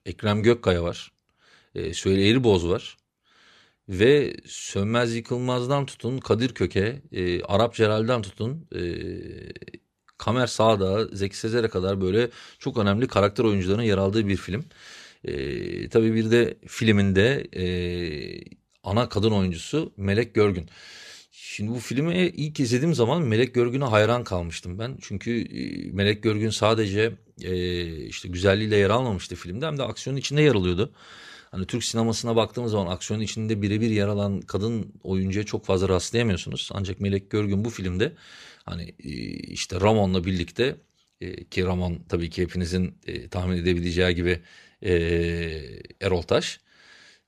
Ekrem Gökkaya var. E, Süleyman Eğriboz var. Ve Sönmez Yıkılmaz'dan tutun... ...Kadir Köke, e, Arap Ceraldan tutun... E, kamer sağda Zeki Sezer'e kadar böyle çok önemli karakter oyuncularının yer aldığı bir film. Ee, tabii bir de filminde e, ana kadın oyuncusu Melek Görgün. Şimdi bu filme ilk izlediğim zaman Melek Görgün'e hayran kalmıştım ben. Çünkü Melek Görgün sadece e, işte güzelliğiyle yer almamıştı filmde. Hem de aksiyonun içinde yer alıyordu. Hani Türk sinemasına baktığımız zaman aksiyonun içinde birebir yer alan kadın oyuncuya çok fazla rastlayamıyorsunuz. Ancak Melek Görgün bu filmde hani işte Ramon'la birlikte ki Ramon tabii ki hepinizin tahmin edebileceği gibi Erol Taş.